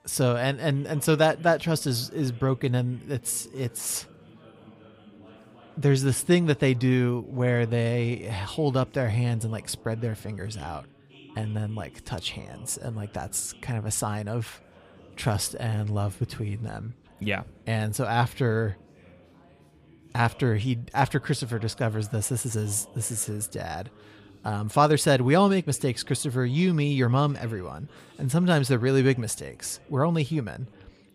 so, and, and, and so that, that trust is, is broken and it's, it's, there's this thing that they do where they hold up their hands and like spread their fingers out and then like touch hands and like that's kind of a sign of trust and love between them. Yeah. And so after after he after Christopher discovers this, this is his this is his dad. Um, father said, "We all make mistakes, Christopher, you, me, your mom, everyone, and sometimes they're really big mistakes. We're only human."